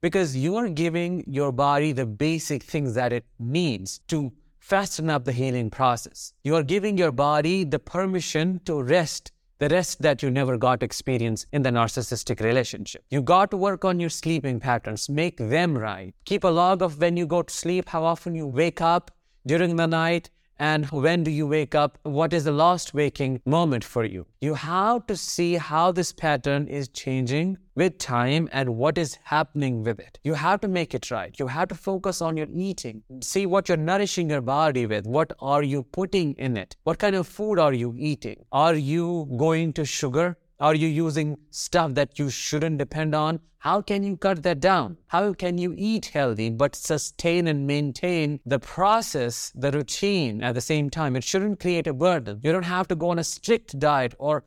because you are giving your body the basic things that it needs to fasten up the healing process. You are giving your body the permission to rest the rest that you never got experience in the narcissistic relationship you got to work on your sleeping patterns make them right keep a log of when you go to sleep how often you wake up during the night and when do you wake up? What is the last waking moment for you? You have to see how this pattern is changing with time and what is happening with it. You have to make it right. You have to focus on your eating. See what you're nourishing your body with. What are you putting in it? What kind of food are you eating? Are you going to sugar? Are you using stuff that you shouldn't depend on? How can you cut that down? How can you eat healthy but sustain and maintain the process, the routine at the same time? It shouldn't create a burden. You don't have to go on a strict diet or